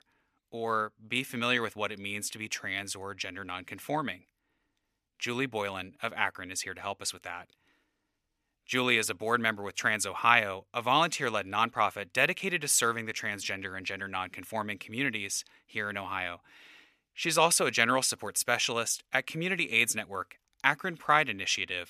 or be familiar with what it means to be trans or gender nonconforming. Julie Boylan of Akron is here to help us with that. Julie is a board member with Trans Ohio, a volunteer-led nonprofit dedicated to serving the transgender and gender nonconforming communities here in Ohio. She's also a general support specialist at Community Aids Network, Akron Pride